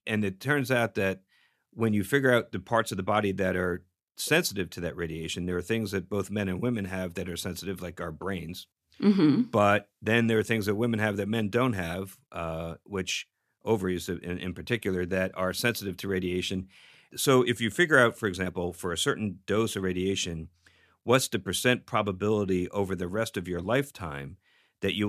And it turns out that when you figure out the parts of the body that are sensitive to that radiation, there are things that both men and women have that are sensitive, like our brains. Mm-hmm. But then there are things that women have that men don't have, uh, which ovaries in, in particular, that are sensitive to radiation. So, if you figure out, for example, for a certain dose of radiation, what's the percent probability over the rest of your lifetime that you